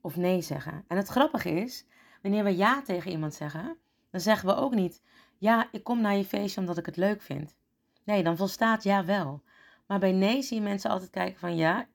of nee zeggen. En het grappige is, wanneer we ja tegen iemand zeggen, dan zeggen we ook niet: ja, ik kom naar je feestje omdat ik het leuk vind. Nee, dan volstaat ja wel. Maar bij nee zien mensen altijd kijken van ja,